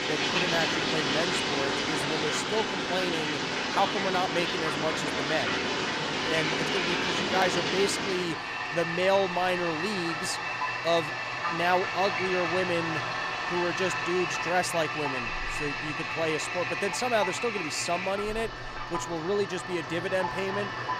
that couldn't actually play men's sports is when they're still complaining, how come we're not making as much as the men? And it's going to be because you guys are basically the male minor leagues of now uglier women. Who were just dudes dressed like women, so that you could play a sport. But then somehow there's still going to be some money in it, which will really just be a dividend payment